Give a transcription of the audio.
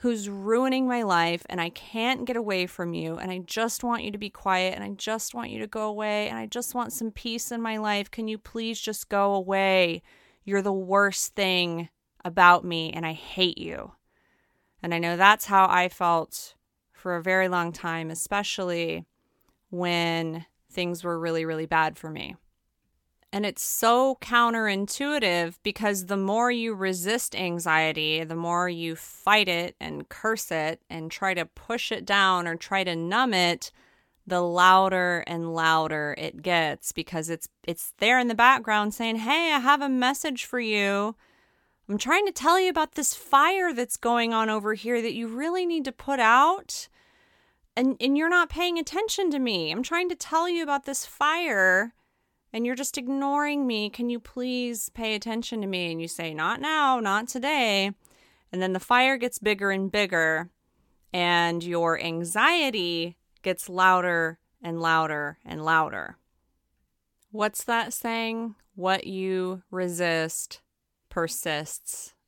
Who's ruining my life and I can't get away from you, and I just want you to be quiet and I just want you to go away and I just want some peace in my life. Can you please just go away? You're the worst thing about me and I hate you. And I know that's how I felt for a very long time, especially when things were really, really bad for me and it's so counterintuitive because the more you resist anxiety, the more you fight it and curse it and try to push it down or try to numb it, the louder and louder it gets because it's it's there in the background saying, "Hey, I have a message for you. I'm trying to tell you about this fire that's going on over here that you really need to put out." And and you're not paying attention to me. I'm trying to tell you about this fire and you're just ignoring me can you please pay attention to me and you say not now not today and then the fire gets bigger and bigger and your anxiety gets louder and louder and louder what's that saying what you resist persists